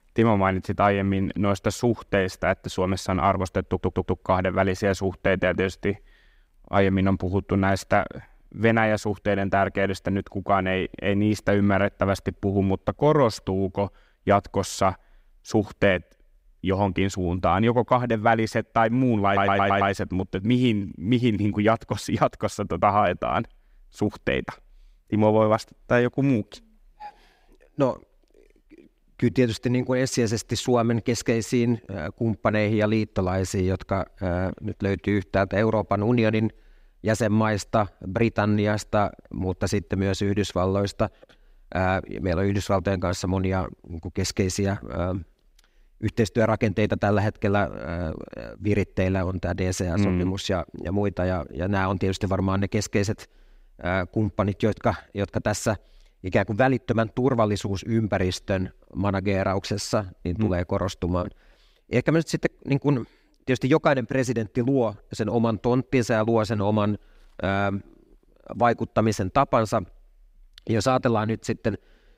Timo mainitsi aiemmin noista suhteista, että Suomessa on arvostettu kahdenvälisiä suhteita, ja tietysti aiemmin on puhuttu näistä... Venäjä-suhteiden tärkeydestä nyt kukaan ei, ei niistä ymmärrettävästi puhu, mutta korostuuko jatkossa suhteet johonkin suuntaan, joko kahden kahdenväliset tai muunlaiset, mutta et mihin, mihin niin kuin jatkossa, jatkossa tota haetaan suhteita? Timo voi vastata tai joku muukin. No kyllä tietysti niin kuin Suomen keskeisiin kumppaneihin ja liittolaisiin, jotka ää, nyt löytyy yhtäältä Euroopan unionin jäsenmaista, Britanniasta, mutta sitten myös Yhdysvalloista. Meillä on Yhdysvaltojen kanssa monia keskeisiä yhteistyörakenteita tällä hetkellä. Viritteillä on tämä DCA-sopimus mm. ja, ja muita, ja, ja nämä on tietysti varmaan ne keskeiset kumppanit, jotka, jotka tässä ikään kuin välittömän turvallisuusympäristön managerauksessa niin mm. tulee korostumaan. Ehkä mä nyt sitten niin kuin, tietysti jokainen presidentti luo sen oman tonttinsa ja luo sen oman äh, vaikuttamisen tapansa. Ja jos ajatellaan nyt sitten